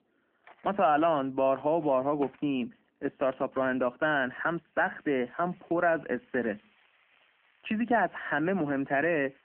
ما تا الان بارها و بارها گفتیم استارتاپ رو انداختن هم سخته هم پر از استرس چیزی که از همه مهمتره